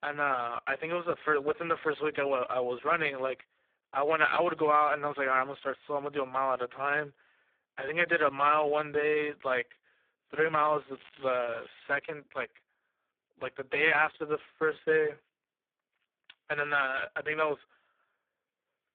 And uh I think it was the first within the first week I, w- I was running. Like I want I would go out and I was like, all right, I'm gonna start So I'm gonna do a mile at a time. I think I did a mile one day, like Three miles the, the second, like, like, the day after the first day. And then the, I think that was,